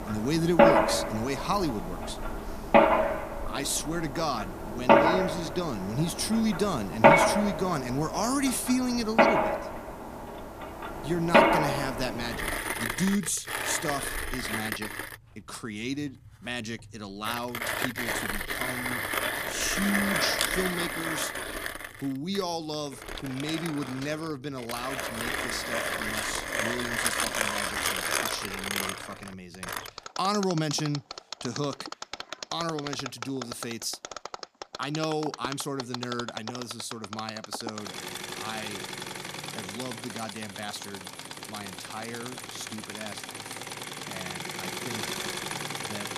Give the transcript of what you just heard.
in the way that it works, in the way Hollywood works. I swear to God, when Williams is done, when he's truly done and he's truly gone, and we're already feeling it a little bit, you're not gonna have that magic. The dude's stuff is magic. It created magic, it allowed people to become huge filmmakers who we all love, who maybe would never have been allowed to make this stuff unless Williams' fucking magic sort of touched it and made it fucking amazing. Honorable mention to Hook. Honorable mention to Duel of the Fates. I know I'm sort of the nerd. I know this is sort of my episode. I have loved the goddamn bastard my entire stupid ass life. And I think that